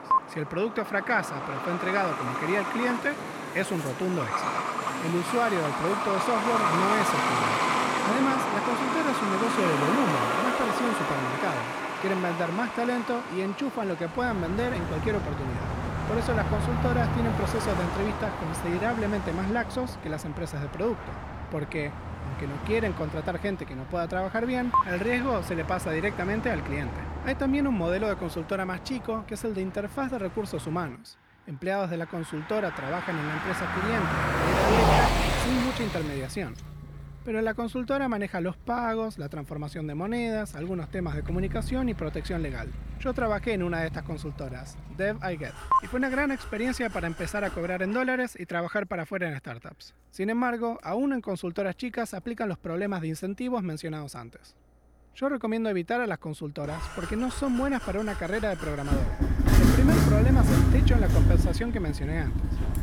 Si el producto fracasa pero fue entregado como quería el cliente, es un rotundo éxito. El usuario del producto de software no es el cliente. Además, las consultoras son un negocio de volumen, más parecido a un supermercado. Quieren vender más talento y enchufan lo que puedan vender en cualquier oportunidad. Por eso, las consultoras tienen procesos de entrevistas considerablemente más laxos que las empresas de producto. Porque, aunque no quieren contratar gente que no pueda trabajar bien, el riesgo se le pasa directamente al cliente. Hay también un modelo de consultora más chico, que es el de interfaz de recursos humanos. Empleados de la consultora trabajan en la empresa cliente de manera directa, sin mucha intermediación. Pero la consultora maneja los pagos, la transformación de monedas, algunos temas de comunicación y protección legal. Yo trabajé en una de estas consultoras, Dev. I get, y fue una gran experiencia para empezar a cobrar en dólares y trabajar para afuera en startups. Sin embargo, aún en consultoras chicas aplican los problemas de incentivos mencionados antes. Yo recomiendo evitar a las consultoras porque no son buenas para una carrera de programador. El primer problema es el techo en la compensación que mencioné antes.